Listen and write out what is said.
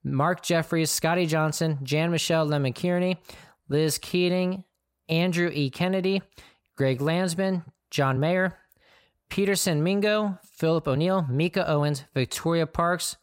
Mark Jeffries, Scotty Johnson, Jan Michelle Kearney, Liz Keating, Andrew E Kennedy, Greg Landsman, John Mayer, Peterson Mingo, Philip O'Neill, Mika Owens, Victoria Parks,